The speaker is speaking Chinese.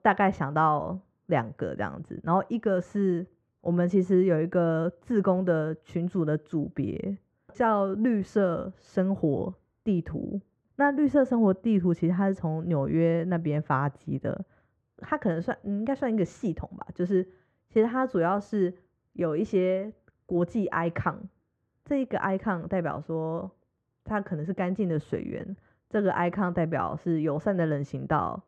大概想到两个这样子，然后一个是我们其实有一个自贡的群组的组别叫绿色生活地图。那绿色生活地图其实它是从纽约那边发起的，它可能算应该算一个系统吧，就是其实它主要是有一些国际 icon，这一个 icon 代表说它可能是干净的水源，这个 icon 代表是友善的人行道。